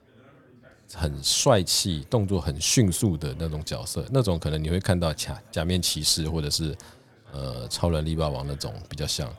很帅气、动作很迅速的那种角色。那种可能你会看到假假面骑士，或者是。呃，超能力霸王那种比较像